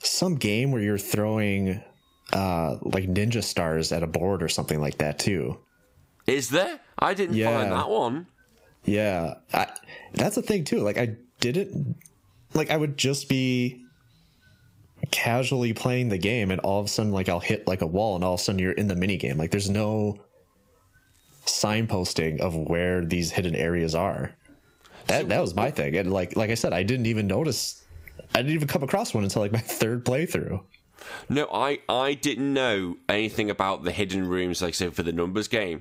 some game where you're throwing, uh, like ninja stars at a board or something like that too. Is there? I didn't yeah. find that one. Yeah, I, that's a thing too. Like I didn't, like I would just be casually playing the game, and all of a sudden, like I'll hit like a wall, and all of a sudden you're in the mini game. Like there's no signposting of where these hidden areas are that was my thing and like like i said i didn't even notice i didn't even come across one until like my third playthrough no i i didn't know anything about the hidden rooms like so for the numbers